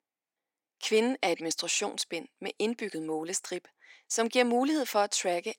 Kvinden er et menstruationsbind med indbygget målestrib, som giver mulighed for at tracke